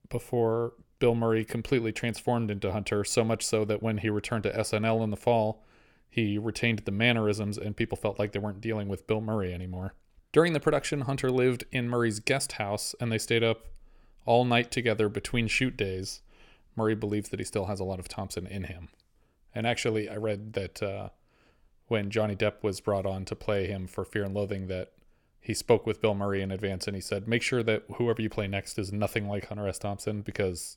before Bill Murray completely transformed into Hunter, so much so that when he returned to SNL in the fall, he retained the mannerisms and people felt like they weren't dealing with Bill Murray anymore during the production hunter lived in murray's guest house and they stayed up all night together between shoot days murray believes that he still has a lot of thompson in him and actually i read that uh, when johnny depp was brought on to play him for fear and loathing that he spoke with bill murray in advance and he said make sure that whoever you play next is nothing like hunter s thompson because